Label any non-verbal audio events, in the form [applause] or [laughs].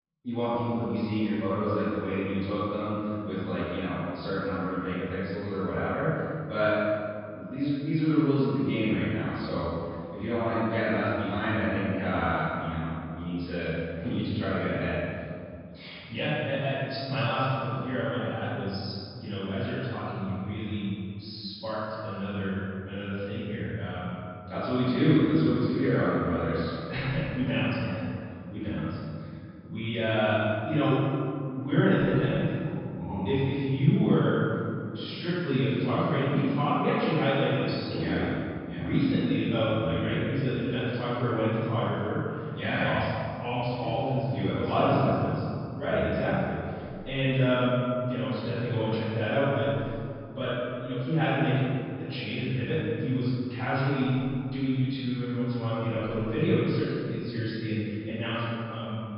You want people to be seeing your photos, like the way that you took them with like, you know, a certain number of megapixels or whatever, but these these are the rules of the game right now, so if you don't want to get left behind, i think uh you know you need to you need to try to get ahead yeah I, I, just my last point here I wanted to add was you know as you were talking, you really sparked another another thing here um that's what we do we, that's what we do here on the brothers [laughs] we bounce, man we bounce [laughs] we uh you know we're in a pandemic mm-hmm. if if you were strictly a photographer. And we taught we actually highlighted a story yeah, yeah. recently about mm-hmm. like right. He was an event photographer, a wedding photographer. Yeah. He lost yeah. almost few, all his view. A, a lot of his back. business. Right. Mm-hmm. Exactly. And um, you know, so definitely go and check that out. But but, you know, he had to make a, a change, a pivot. And he was casually doing YouTube every once in a while he'd upload a video and he started taking it seriously and and now it's become